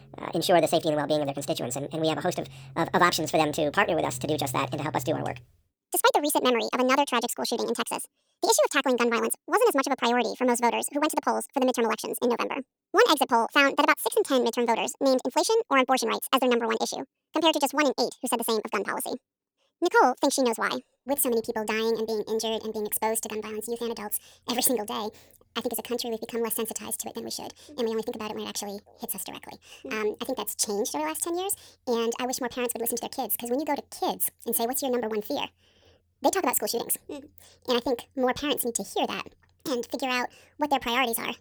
ensure the safety and the well being of their constituents. And, and we have a host of, of, of options for them to partner with us to do just that and to help us do our work. Despite the recent memory of another tragic school shooting in Texas, the issue of tackling gun violence wasn't as much of a priority for most voters who went to the polls for the midterm elections in November. One exit poll found that about six in 10 midterm voters named inflation or abortion rights as their number one issue, compared to just one in eight who said the same of gun policy. Nicole thinks she knows why. With so many people dying and being injured and being exposed to gun violence, youth and adults, every single day, I think as a country we've become less sensitized to it than we should, mm-hmm. and we only think about it when it actually. Hits us directly. Mm-hmm. Um, I think that's changed over the last 10 years. And I wish more parents would listen to their kids because when you go to kids and say, What's your number one fear? they talk about school shootings. Mm-hmm. And I think more parents need to hear that and figure out what their priorities are